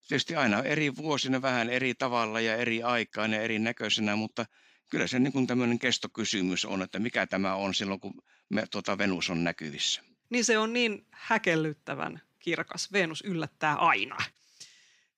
Tietysti aina eri vuosina vähän eri tavalla ja eri aikaa ja eri näköisenä, mutta kyllä se niin kuin tämmöinen kestokysymys on, että mikä tämä on silloin kun me, tuota, Venus on näkyvissä. Niin se on niin häkellyttävän kirkas. Venus yllättää aina.